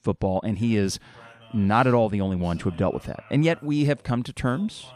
football. And he is. Not at all the only one to have dealt with that. And yet we have come to terms